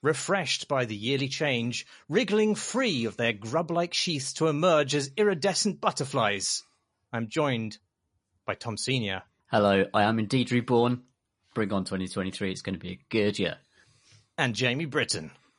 refreshed by the yearly change wriggling free of their grub like sheaths to emerge as iridescent butterflies i am joined by tom senior. hello i am indeed reborn bring on 2023 it's going to be a good year and jamie Britton,